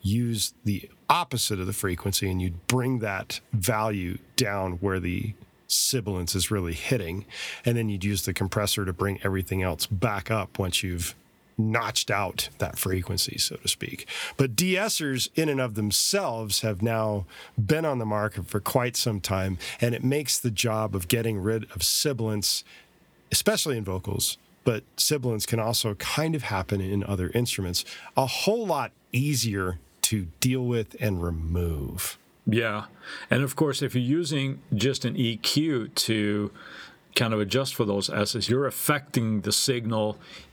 use the Opposite of the frequency, and you'd bring that value down where the sibilance is really hitting, and then you'd use the compressor to bring everything else back up once you've notched out that frequency, so to speak. But DSers, in and of themselves, have now been on the market for quite some time, and it makes the job of getting rid of sibilance, especially in vocals, but sibilance can also kind of happen in other instruments a whole lot easier. To deal with and remove. Yeah. And of course, if you're using just an EQ to kind of adjust for those S's, you're affecting the signal